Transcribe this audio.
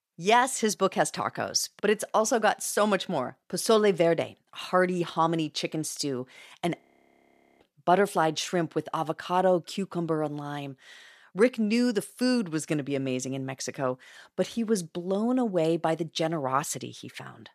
Yes, his book has tacos, but it's also got so much more. Pozole verde, hearty hominy chicken stew, and butterflied shrimp with avocado, cucumber, and lime. Rick knew the food was going to be amazing in Mexico, but he was blown away by the generosity he found